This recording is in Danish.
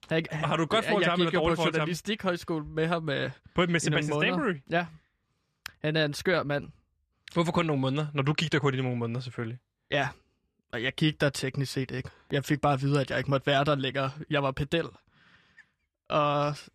Han, har du godt forhold til ham, eller dårligt forhold til journalistik- ham? Jeg med ham med På et med Sebastian Stambury? Ja. Han er en skør mand. Hvorfor kun nogle måneder? Når du gik der kun i de nogle måneder, selvfølgelig. Ja. Og jeg gik der teknisk set ikke. Jeg fik bare at vide, at jeg ikke måtte være der længere. Jeg var pedel. Og,